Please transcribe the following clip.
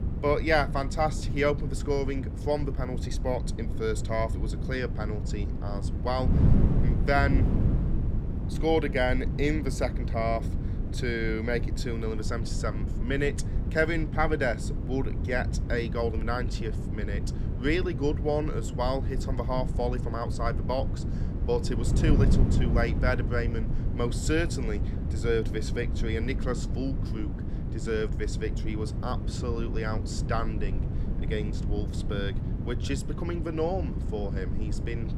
But yeah, fantastic. He opened the scoring from the penalty spot in the first half. It was a clear penalty as well. And then. Scored again in the second half to make it 2 0 in the 77th minute. Kevin Pavades would get a goal in the 90th minute. Really good one as well, hit on the half volley from outside the box, but it was too little, too late. Werder Bremen most certainly deserved this victory, and Niklas Fulkrug deserved this victory. He was absolutely outstanding against Wolfsburg, which is becoming the norm for him. He's been